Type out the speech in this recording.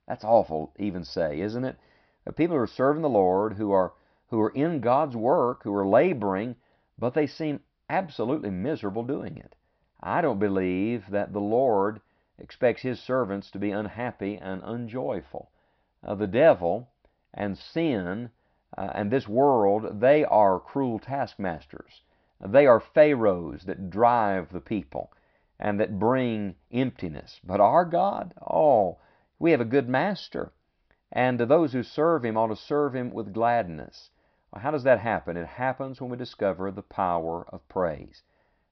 That's awful to even say, isn't it? The people who are serving the Lord who are who are in God's work, who are laboring, but they seem absolutely miserable doing it. I don't believe that the Lord expects His servants to be unhappy and unjoyful. Uh, the devil and sin uh, and this world, they are cruel taskmasters. They are pharaohs that drive the people and that bring emptiness. But our God, oh, we have a good master. And uh, those who serve Him ought to serve Him with gladness. Well, how does that happen? It happens when we discover the power of praise.